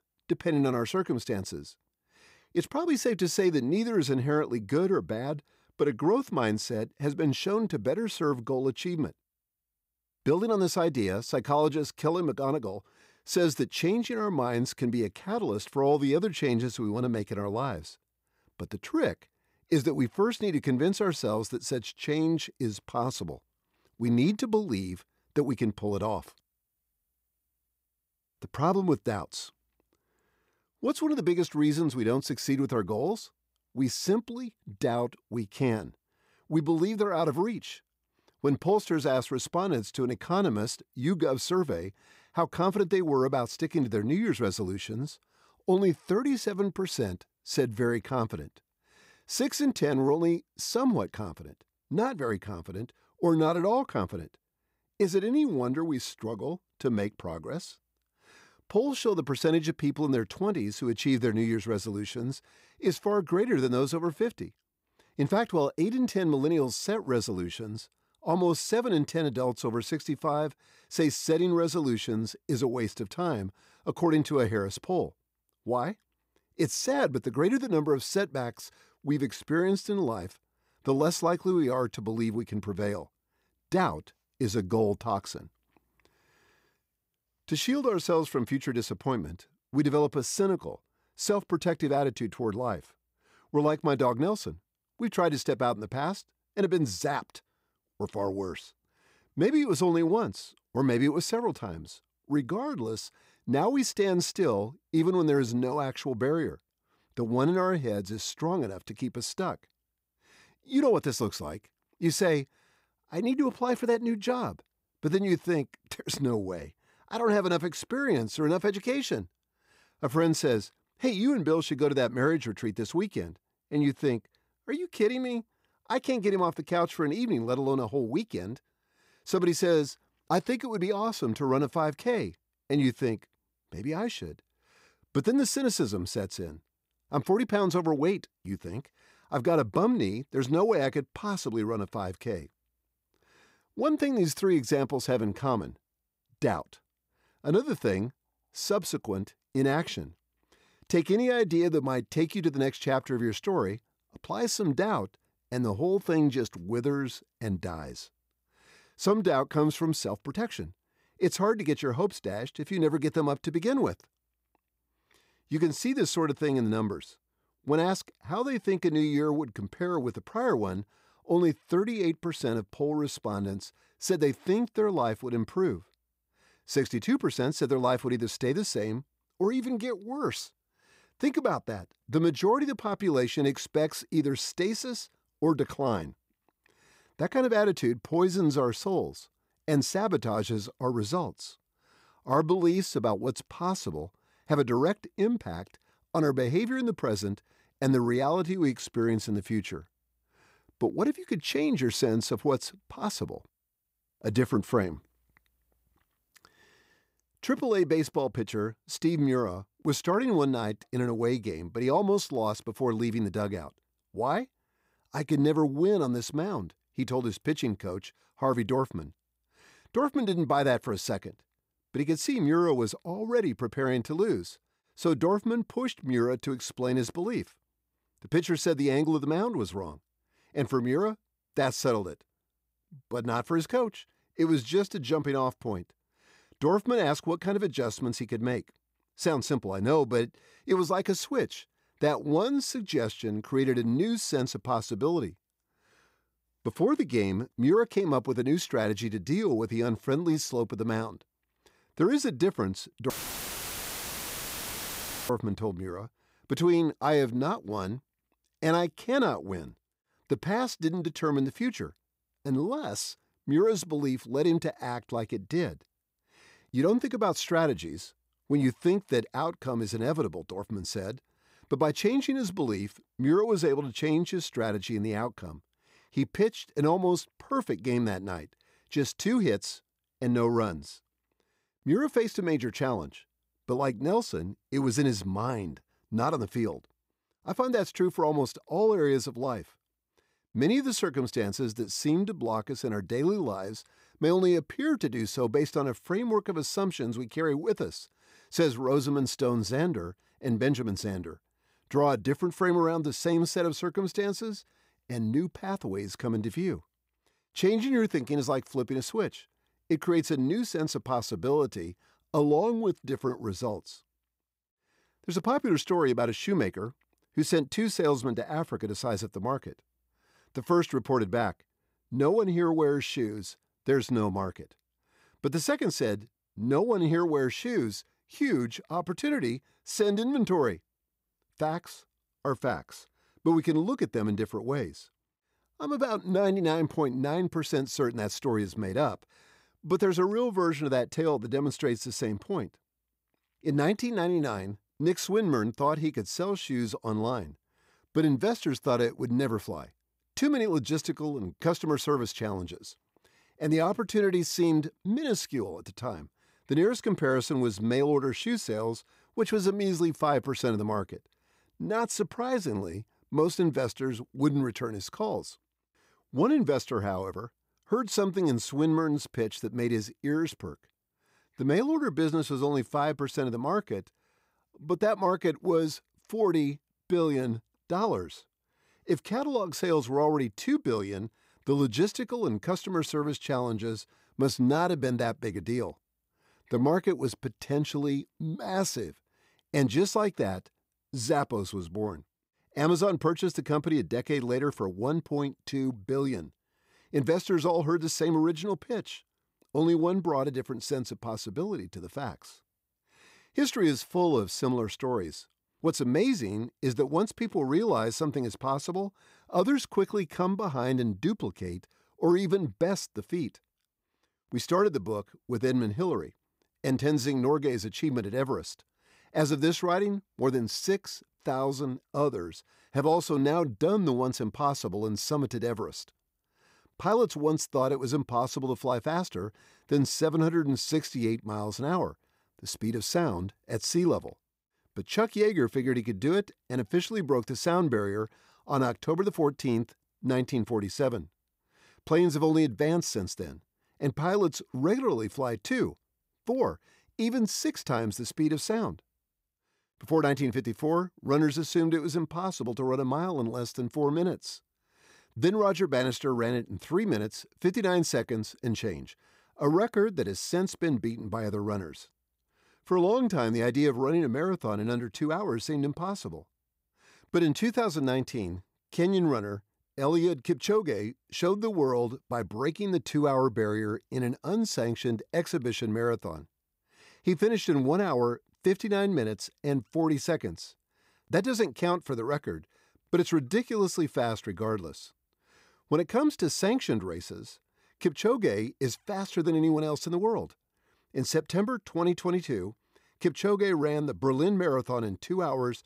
depending on our circumstances. It's probably safe to say that neither is inherently good or bad, but a growth mindset has been shown to better serve goal achievement. Building on this idea, psychologist Kelly McGonigal says that changing our minds can be a catalyst for all the other changes we want to make in our lives. But the trick is that we first need to convince ourselves that such change is possible. We need to believe... That we can pull it off. The Problem with Doubts What's one of the biggest reasons we don't succeed with our goals? We simply doubt we can. We believe they're out of reach. When pollsters asked respondents to an Economist YouGov survey how confident they were about sticking to their New Year's resolutions, only 37% said very confident. Six in 10 were only somewhat confident, not very confident, or not at all confident. Is it any wonder we struggle to make progress? Polls show the percentage of people in their 20s who achieve their New Year's resolutions is far greater than those over 50. In fact, while 8 in 10 millennials set resolutions, almost 7 in 10 adults over 65 say setting resolutions is a waste of time, according to a Harris poll. Why? It's sad, but the greater the number of setbacks we've experienced in life, the less likely we are to believe we can prevail. Doubt. Is a gold toxin. To shield ourselves from future disappointment, we develop a cynical, self protective attitude toward life. We're like my dog Nelson. We've tried to step out in the past and have been zapped, or far worse. Maybe it was only once, or maybe it was several times. Regardless, now we stand still even when there is no actual barrier. The one in our heads is strong enough to keep us stuck. You know what this looks like. You say, I need to apply for that new job. But then you think, there's no way. I don't have enough experience or enough education. A friend says, hey, you and Bill should go to that marriage retreat this weekend. And you think, are you kidding me? I can't get him off the couch for an evening, let alone a whole weekend. Somebody says, I think it would be awesome to run a 5K. And you think, maybe I should. But then the cynicism sets in. I'm 40 pounds overweight, you think. I've got a bum knee. There's no way I could possibly run a 5K. One thing these three examples have in common doubt. Another thing, subsequent inaction. Take any idea that might take you to the next chapter of your story, apply some doubt, and the whole thing just withers and dies. Some doubt comes from self protection. It's hard to get your hopes dashed if you never get them up to begin with. You can see this sort of thing in the numbers. When asked how they think a new year would compare with the prior one, only 38% of poll respondents said they think their life would improve. 62% said their life would either stay the same or even get worse. Think about that. The majority of the population expects either stasis or decline. That kind of attitude poisons our souls and sabotages our results. Our beliefs about what's possible have a direct impact on our behavior in the present and the reality we experience in the future. But what if you could change your sense of what's possible? A different frame. Triple A baseball pitcher Steve Mura was starting one night in an away game, but he almost lost before leaving the dugout. Why? I could never win on this mound, he told his pitching coach, Harvey Dorfman. Dorfman didn't buy that for a second, but he could see Mura was already preparing to lose. So Dorfman pushed Mura to explain his belief. The pitcher said the angle of the mound was wrong. And for Mura, that settled it. But not for his coach. It was just a jumping off point. Dorfman asked what kind of adjustments he could make. Sounds simple, I know, but it was like a switch. That one suggestion created a new sense of possibility. Before the game, Mura came up with a new strategy to deal with the unfriendly slope of the mound. There is a difference, Dorfman told Mura, between I have not won and I cannot win. The past didn't determine the future. Unless Mura's belief led him to act like it did. You don't think about strategies when you think that outcome is inevitable, Dorfman said. But by changing his belief, Mura was able to change his strategy and the outcome. He pitched an almost perfect game that night just two hits and no runs. Mura faced a major challenge, but like Nelson, it was in his mind, not on the field. I find that's true for almost all areas of life. Many of the circumstances that seem to block us in our daily lives may only appear to do so based on a framework of assumptions we carry with us, says Rosamund Stone Zander and Benjamin Zander. Draw a different frame around the same set of circumstances, and new pathways come into view. Changing your thinking is like flipping a switch, it creates a new sense of possibility along with different results. There's a popular story about a shoemaker who sent two salesmen to Africa to size up the market. The first reported back, No one here wears shoes. There's no market. But the second said, No one here wears shoes. Huge opportunity. Send inventory. Facts are facts, but we can look at them in different ways. I'm about 99.9% certain that story is made up, but there's a real version of that tale that demonstrates the same point. In 1999, Nick Swinburne thought he could sell shoes online, but investors thought it would never fly. Too many logistical and customer service challenges, and the opportunities seemed minuscule at the time. The nearest comparison was mail order shoe sales, which was a measly 5% of the market. Not surprisingly, most investors wouldn't return his calls. One investor, however, heard something in Swinburne's pitch that made his ears perk. The mail order business was only 5% of the market, but that market was $40 billion. If catalog sales were already 2 billion, the logistical and customer service challenges must not have been that big a deal. The market was potentially massive, and just like that, Zappos was born. Amazon purchased the company a decade later for 1.2 billion. Investors all heard the same original pitch, only one brought a different sense of possibility to the facts. History is full of similar stories. What's amazing is that once people realize something is possible, others quickly come behind and duplicate or even best the feat. We started the book with Edmund Hillary and Tenzing Norgay's achievement at Everest. As of this writing, more than 6,000 others have also now done the once impossible and summited Everest. Pilots once thought it was impossible to fly faster than 768 miles an hour, the speed of sound at sea level. But Chuck Yeager figured he could do it and officially broke the sound barrier on October the 14th, 1947. Planes have only advanced since then, and pilots regularly fly two, four, even six times the speed of sound. Before 1954, runners assumed it was impossible to run a mile in less than four minutes. Then Roger Bannister ran it in three minutes, fifty-nine seconds, and change, a record that has since been beaten by other runners. For a long time, the idea of running a marathon in under two hours seemed impossible. But in 2019, Kenyan runner Elliot Kipchoge showed the world by breaking the two hour barrier in an unsanctioned exhibition marathon. He finished in one hour, 59 minutes, and 40 seconds. That doesn't count for the record, but it's ridiculously fast regardless. When it comes to sanctioned races, Kipchoge is faster than anyone else in the world. In September 2022, Kipchoge ran the Berlin Marathon in two hours,